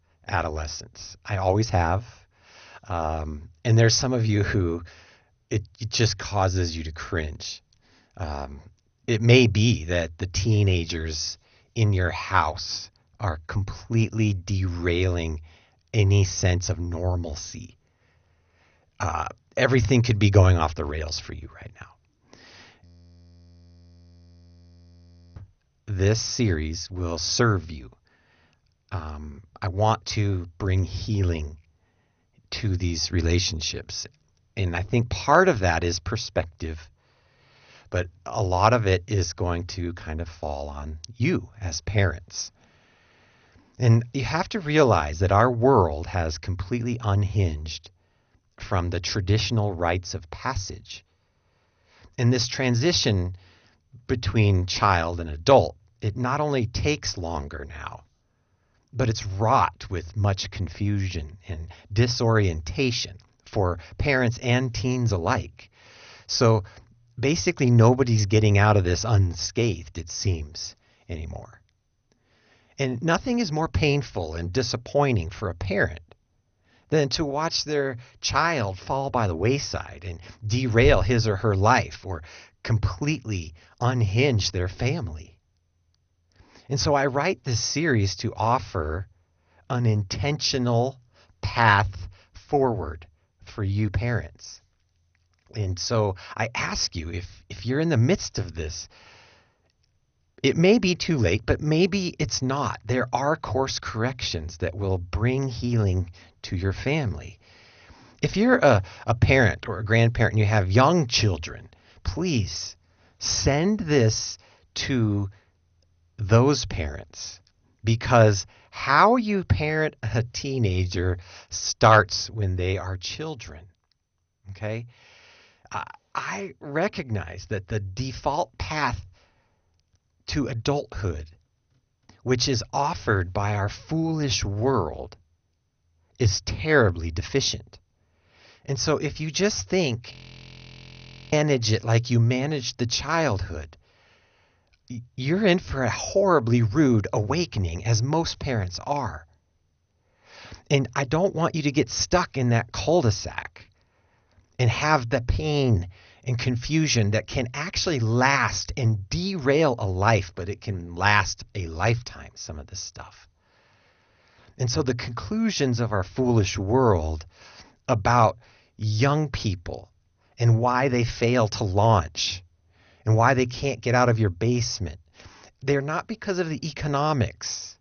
adolescence. I always have. Um, and there's some of you who it just causes you to cringe. Um, it may be that the teenagers in your house are completely derailing any sense of normalcy. Uh, everything could be going off the rails for you right now. this series will serve you. Um, I want to bring healing to these relationships. And I think part of that is perspective, but a lot of it is going to kind of fall on you as parents. And you have to realize that our world has completely unhinged from the traditional rites of passage. And this transition between child and adult, it not only takes longer now, but it's wrought with much confusion and disorientation. For parents and teens alike. So basically, nobody's getting out of this unscathed, it seems, anymore. And nothing is more painful and disappointing for a parent than to watch their child fall by the wayside and derail his or her life or completely unhinge their family. And so I write this series to offer an intentional path forward. For you parents. And so I ask you if, if you're in the midst of this, it may be too late, but maybe it's not. There are course corrections that will bring healing to your family. If you're a, a parent or a grandparent and you have young children, please send this to those parents because. How you parent a teenager starts when they are children. Okay? I recognize that the default path to adulthood, which is offered by our foolish world, is terribly deficient. And so if you just think manage it like you managed the childhood, you're in for a horribly rude awakening, as most parents are. And I don't want you to get stuck in that cul de sac and have the pain and confusion that can actually last and derail a life, but it can last a lifetime, some of this stuff. And so the conclusions of our foolish world about young people and why they fail to launch. And why they can't get out of your basement. They're not because of the economics.